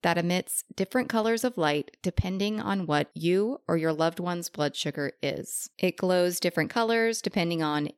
that emits different colors of light depending on what you or your loved one's blood sugar is. It glows different colors depending on